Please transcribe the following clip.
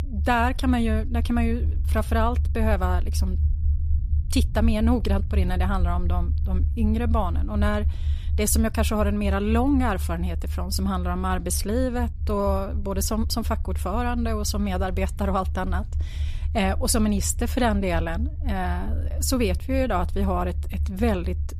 där, kan man ju, där kan man ju framförallt behöva liksom, titta mer noggrant på det när det handlar om de, de yngre barnen. Och när det som jag kanske har en mera lång erfarenhet ifrån, som handlar om arbetslivet, och både som, som fackordförande och som medarbetare och allt annat, eh, och som minister för den delen, eh, så vet vi ju idag att vi har ett, ett väldigt,